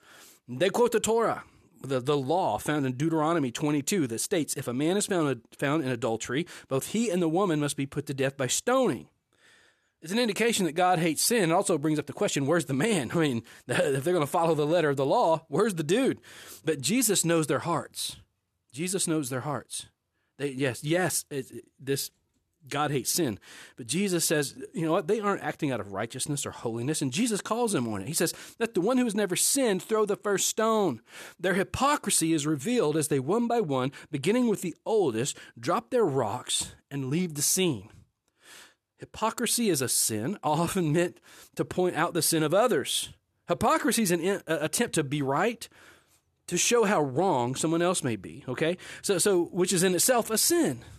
They quote the Torah, the, the law found in Deuteronomy 22 that states if a man is found, found in adultery, both he and the woman must be put to death by stoning. It's an indication that God hates sin. It also brings up the question where's the man? I mean, if they're going to follow the letter of the law, where's the dude? But Jesus knows their hearts. Jesus knows their hearts. They, yes, yes, it, this God hates sin. But Jesus says, you know what? They aren't acting out of righteousness or holiness. And Jesus calls them on it. He says, let the one who has never sinned throw the first stone. Their hypocrisy is revealed as they one by one, beginning with the oldest, drop their rocks and leave the scene hypocrisy is a sin often meant to point out the sin of others. Hypocrisy is an in- attempt to be right to show how wrong someone else may be, okay? So so which is in itself a sin.